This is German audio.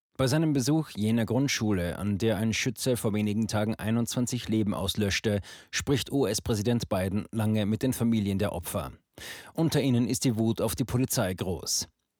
Bei seinem Besuch jener Grundschule, an der ein Schütze vor wenigen Tagen 21 Leben auslöschte, spricht US-Präsident Biden lange mit den Familien der Opfer. Unter ihnen ist die Wut auf die Polizei groß.